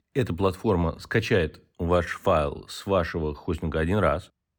эта платформа скачает ваш файл с вашего хостинга один раз,